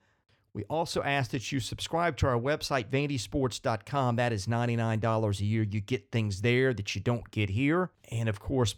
We also ask that you subscribe to our website, Vandysports.com. That is $99 a year. You get things there that you don't get here. And of course,